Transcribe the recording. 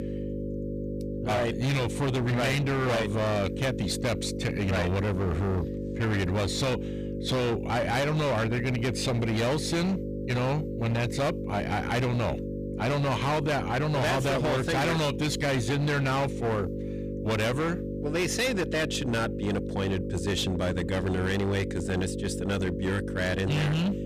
right? Uh, you know, for the remainder right. Right. of uh, Kathy Steps, t- you know, right. whatever her period was, so so i i don't know are they going to get somebody else in you know when that's up I, I i don't know i don't know how that i don't know well, how that works i don't know if this guy's in there now for whatever well they say that that should not be an appointed position by the governor anyway because then it's just another bureaucrat in mm-hmm. there